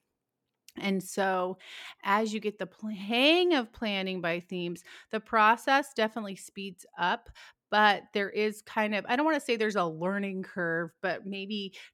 And so, as you get the pl- hang of planning by themes, the process definitely speeds up. But there is kind of, I don't want to say there's a learning curve, but maybe